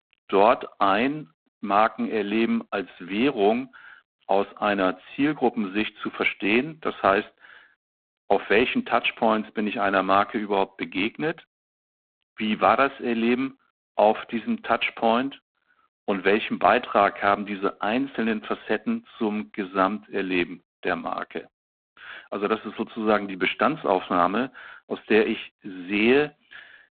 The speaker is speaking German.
dort ein, Markenerleben als Währung aus einer Zielgruppensicht zu verstehen. Das heißt, auf welchen Touchpoints bin ich einer Marke überhaupt begegnet? Wie war das Erleben? auf diesem Touchpoint und welchen Beitrag haben diese einzelnen Facetten zum Gesamterleben der Marke. Also das ist sozusagen die Bestandsaufnahme, aus der ich sehe,